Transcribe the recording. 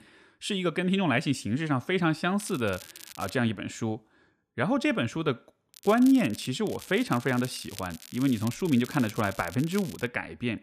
，是一个跟听众来信形式上非常相似的啊、呃、这样一本书。然后这本书的。观念其实我非常非常的喜欢，因为你从书名就看得出来，百分之五的改变